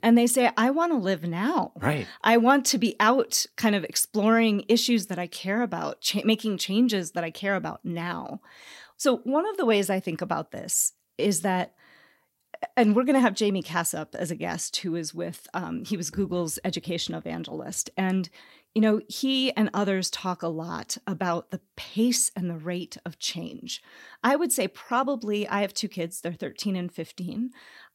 and they say I want to live now right I want to be out kind of exploring issues that I care about cha- making changes that I care about now so one of the ways I think about this is that and we're going to have Jamie Cassop as a guest who is with um, he was Google's education evangelist. And, you know, he and others talk a lot about the pace and the rate of change. I would say probably I have two kids. they're thirteen and fifteen.